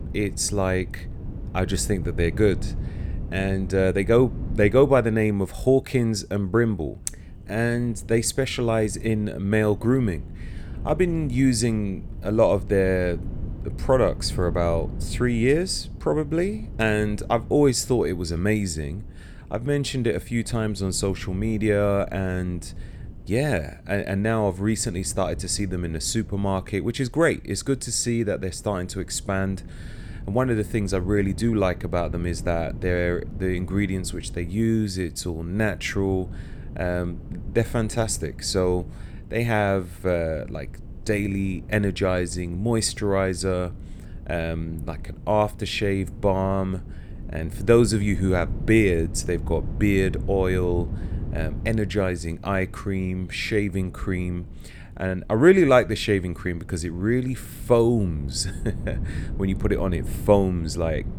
it's like I just think that they're good and uh, they go they go by the name of Hawkins and Brimble and they specialize in male grooming I've been using a lot of their the products for about three years, probably, and I've always thought it was amazing. I've mentioned it a few times on social media, and yeah, and, and now I've recently started to see them in the supermarket, which is great. It's good to see that they're starting to expand. And one of the things I really do like about them is that they're the ingredients which they use, it's all natural, um, they're fantastic. So they have uh, like Daily energizing moisturizer, um, like an aftershave balm. And for those of you who have beards, they've got beard oil, um, energizing eye cream, shaving cream. And I really like the shaving cream because it really foams when you put it on, it foams like